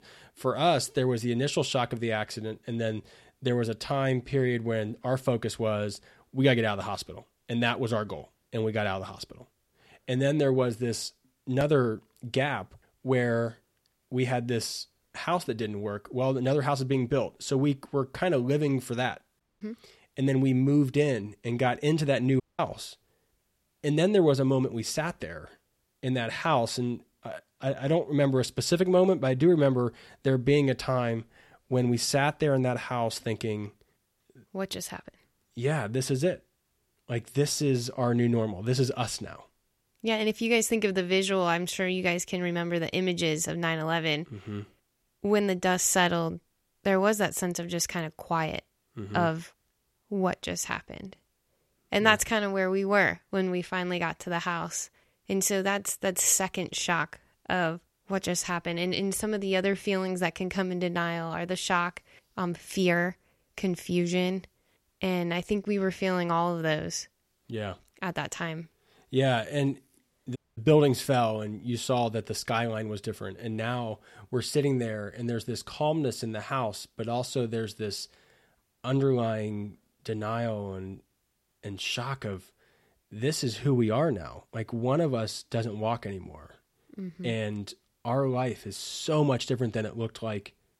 for us, there was the initial shock of the accident. And then there was a time period when our focus was we got to get out of the hospital. And that was our goal. And we got out of the hospital. And then there was this another gap where we had this house that didn't work. Well, another house is being built. So we were kind of living for that. Mm-hmm. And then we moved in and got into that new house. And then there was a moment we sat there in that house. And I, I don't remember a specific moment, but I do remember there being a time when we sat there in that house thinking, What just happened? Yeah, this is it. Like, this is our new normal. This is us now. Yeah. And if you guys think of the visual, I'm sure you guys can remember the images of 9 11. Mm-hmm. When the dust settled, there was that sense of just kind of quiet mm-hmm. of what just happened. And that's kind of where we were when we finally got to the house, and so that's that second shock of what just happened, and and some of the other feelings that can come in denial are the shock, um, fear, confusion, and I think we were feeling all of those. Yeah. At that time. Yeah, and the buildings fell, and you saw that the skyline was different, and now we're sitting there, and there's this calmness in the house, but also there's this underlying denial and. And shock of this is who we are now. Like one of us doesn't walk anymore. Mm-hmm. And our life is so much different than it looked like